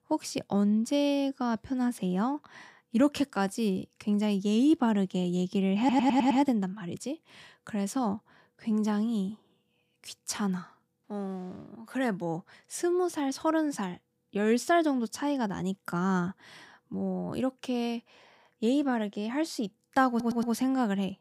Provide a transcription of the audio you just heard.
혹시 언제가 편하세요? 이렇게까지 굉장히 예의 바르게 얘기를 해야 된단 말이지. 그래서 굉장히 귀찮아. 어, 그래, 뭐, 스무 살, 서른 살, 열살 정도 차이가 나니까, 뭐, 이렇게 예의 바르게 할수 있다고 생각을 해.